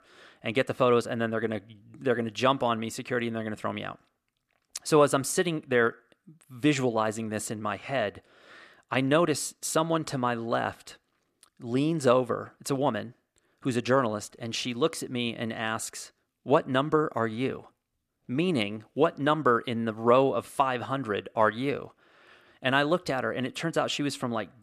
and get the photos and then they're going to they're going to jump on me security and they're going to throw me out so, as I'm sitting there visualizing this in my head, I notice someone to my left leans over. It's a woman who's a journalist, and she looks at me and asks, What number are you? Meaning, what number in the row of 500 are you? And I looked at her, and it turns out she was from like